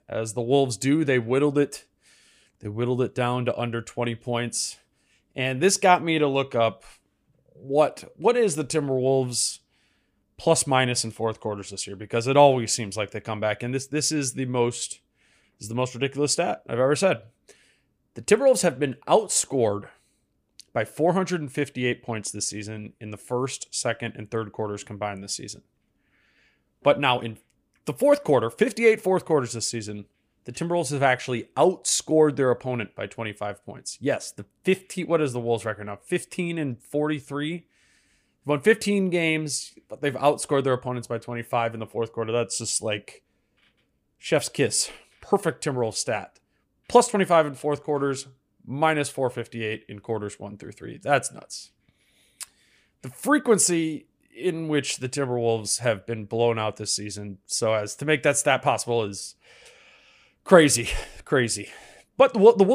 as the Wolves do, they whittled it they whittled it down to under 20 points and this got me to look up what, what is the timberwolves plus minus in fourth quarters this year because it always seems like they come back and this, this is the most this is the most ridiculous stat i've ever said the timberwolves have been outscored by 458 points this season in the first, second and third quarters combined this season but now in the fourth quarter 58 fourth quarters this season the Timberwolves have actually outscored their opponent by 25 points. Yes, the 15, what is the Wolves record now? 15 and 43. They've won 15 games, but they've outscored their opponents by 25 in the fourth quarter. That's just like chef's kiss. Perfect Timberwolves stat. Plus 25 in fourth quarters, minus 458 in quarters one through three. That's nuts. The frequency in which the Timberwolves have been blown out this season, so as to make that stat possible, is. Crazy, crazy. But the